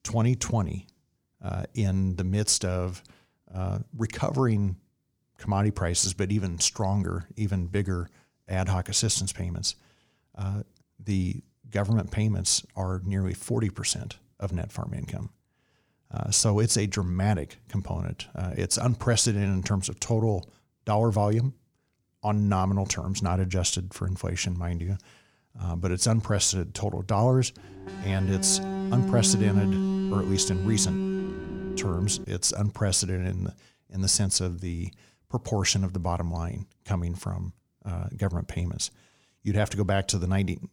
Uh, in the midst of uh, recovering commodity prices, but even stronger, even bigger ad hoc assistance payments, uh, the government payments are nearly 40 percent of net farm income. Uh, so it's a dramatic component. Uh, it's unprecedented in terms of total dollar volume. On nominal terms, not adjusted for inflation, mind you, uh, but it's unprecedented total dollars, and it's unprecedented, or at least in recent terms, it's unprecedented in in the sense of the proportion of the bottom line coming from uh, government payments. You'd have to go back to the